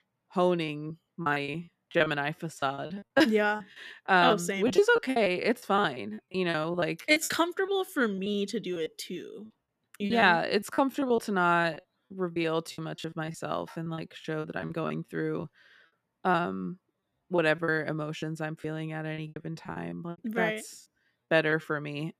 honing my gemini facade yeah um, oh, same. which is okay it's fine you know like it's comfortable for me to do it too you yeah know? it's comfortable to not reveal too much of myself and like show that i'm going through um whatever emotions i'm feeling at any given time like right. that's better for me.